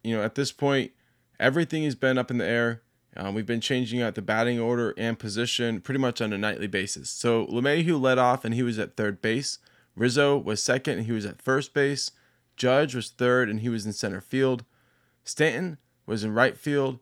you know, at this point, everything has been up in the air. Um, we've been changing out the batting order and position pretty much on a nightly basis. So Lemayhu led off and he was at third base. Rizzo was second and he was at first base. Judge was third and he was in center field. Stanton was in right field